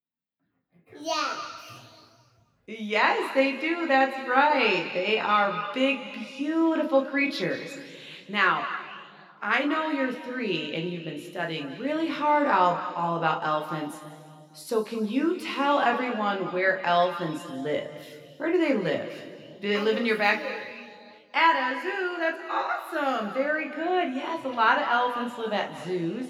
Yes. Yes, they do. That's right. They are big, beautiful creatures. Now, I know you're three and you've been studying really hard all, all about elephants. So can you tell everyone where elephants live? Where do they live? Do they at live in a your back zoo. at a zoo? That's awesome. Very good. Yes, a lot of elephants live at zoos.